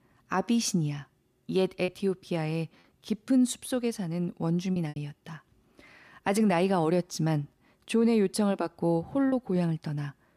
아비시니아, 옛 에티오피아의 깊은 숲 속에 사는 원주민 아이였다. 아직 나이가 어렸지만 존의 요청을 받고 홀로 고향을 떠나